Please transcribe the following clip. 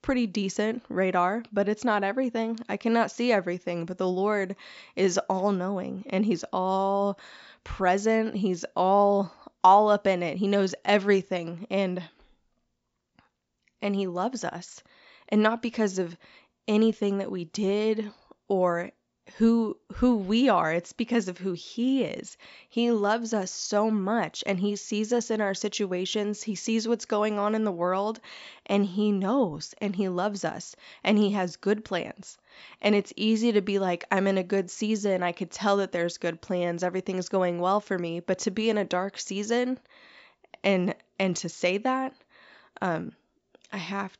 Pretty decent radar, but it's not everything. I cannot see everything. But the Lord is all knowing and He's all present. He's all all up in it. He knows everything and and He loves us. And not because of anything that we did or anything who who we are it's because of who he is he loves us so much and he sees us in our situations he sees what's going on in the world and he knows and he loves us and he has good plans and it's easy to be like i'm in a good season i could tell that there's good plans everything's going well for me but to be in a dark season and and to say that um i have